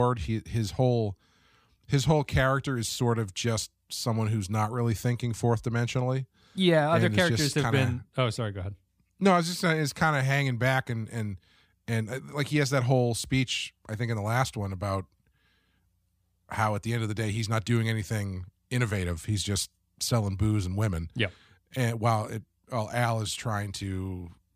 he his whole his whole character is sort of just someone who's not really thinking fourth dimensionally. Yeah, other characters kinda, have been Oh, sorry, go ahead. No, was it's just it's kind of hanging back and, and, and like he has that whole speech, I think, in the last one about how at the end of the day he's not doing anything innovative. He's just selling booze and women. Yeah. And while, it, while Al is trying to